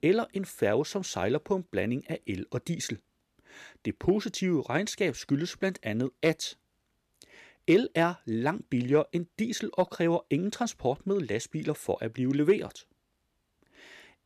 eller en færge, som sejler på en blanding af el og diesel. Det positive regnskab skyldes blandt andet, at el er langt billigere end diesel og kræver ingen transport med lastbiler for at blive leveret.